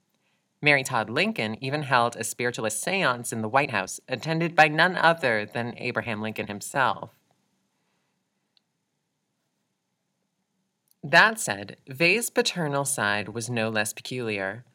Mary Todd Lincoln even held a spiritualist seance in the White House, attended by none other than Abraham Lincoln himself. That said, Vay's paternal side was no less peculiar.